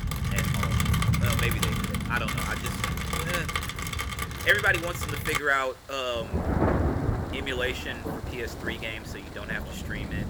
at all. Well, maybe they could have. I don't know. I just. Eh. Everybody wants them to figure out um, emulation for PS3 games so you don't have to stream it.